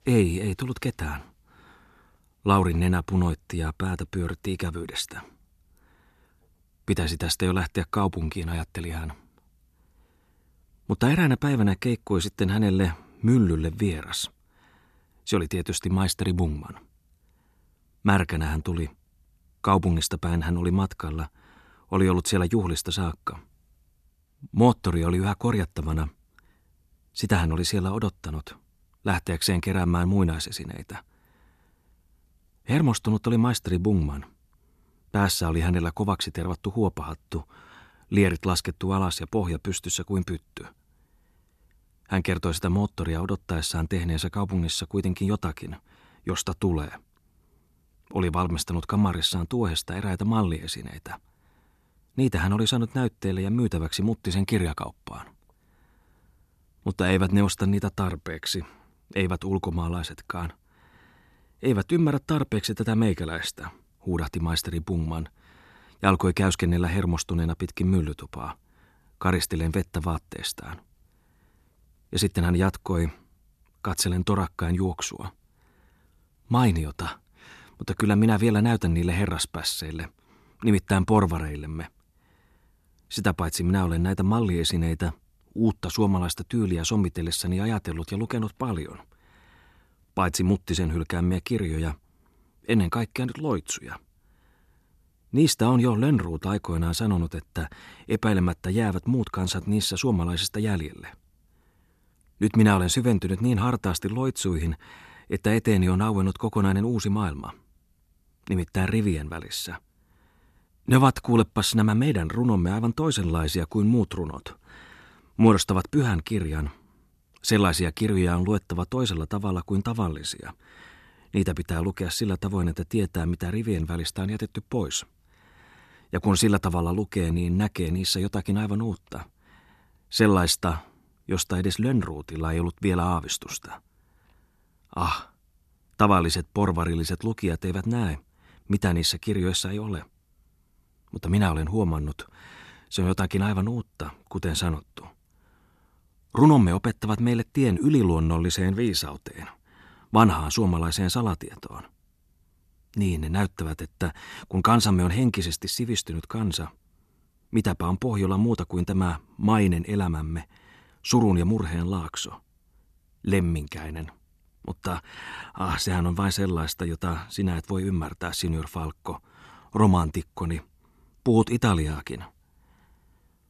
Ei, ei tullut ketään. Laurin nenä punoitti ja päätä pyöritti ikävyydestä. Pitäisi tästä jo lähteä kaupunkiin, ajatteli hän. Mutta eräänä päivänä keikkui sitten hänelle myllylle vieras. Se oli tietysti maisteri Bungman. Märkänä hän tuli. Kaupungista päin hän oli matkalla. Oli ollut siellä juhlista saakka. Moottori oli yhä korjattavana. Sitä hän oli siellä odottanut, lähteäkseen keräämään muinaisesineitä. Hermostunut oli maisteri Bungman. Päässä oli hänellä kovaksi tervattu huopahattu, lierit laskettu alas ja pohja pystyssä kuin pytty. Hän kertoi sitä moottoria odottaessaan tehneensä kaupungissa kuitenkin jotakin, josta tulee. Oli valmistanut kamarissaan tuohesta eräitä malliesineitä. Niitä hän oli saanut näytteille ja myytäväksi muttisen kirjakauppaan. Mutta eivät ne osta niitä tarpeeksi, eivät ulkomaalaisetkaan. Eivät ymmärrä tarpeeksi tätä meikäläistä, huudahti maisteri Bungman ja alkoi käyskennellä hermostuneena pitkin myllytupaa, karistelen vettä vaatteestaan. Ja sitten hän jatkoi, katselen torakkaan juoksua. Mainiota, mutta kyllä minä vielä näytän niille herraspässeille, nimittäin porvareillemme. Sitä paitsi minä olen näitä malliesineitä, uutta suomalaista tyyliä sommitellessani ajatellut ja lukenut paljon. Paitsi muttisen hylkäämme kirjoja, ennen kaikkea nyt loitsuja. Niistä on jo Lönnruut aikoinaan sanonut, että epäilemättä jäävät muut kansat niissä suomalaisista jäljelle. Nyt minä olen syventynyt niin hartaasti loitsuihin, että eteeni on auennut kokonainen uusi maailma, nimittäin rivien välissä. Ne ovat kuuleppas nämä meidän runomme aivan toisenlaisia kuin muut runot. Muodostavat pyhän kirjan. Sellaisia kirjoja on luettava toisella tavalla kuin tavallisia. Niitä pitää lukea sillä tavoin, että tietää, mitä rivien välistä on jätetty pois. Ja kun sillä tavalla lukee, niin näkee niissä jotakin aivan uutta. Sellaista, josta edes Lönruutilla ei ollut vielä aavistusta. Ah, tavalliset porvarilliset lukijat eivät näe, mitä niissä kirjoissa ei ole. Mutta minä olen huomannut, se on jotakin aivan uutta, kuten sanottu. Runomme opettavat meille tien yliluonnolliseen viisauteen vanhaan suomalaiseen salatietoon. Niin ne näyttävät, että kun kansamme on henkisesti sivistynyt kansa, mitäpä on pohjolla muuta kuin tämä mainen elämämme, surun ja murheen laakso, lemminkäinen. Mutta ah, sehän on vain sellaista, jota sinä et voi ymmärtää, senior Falkko, romantikkoni, puhut Italiaakin.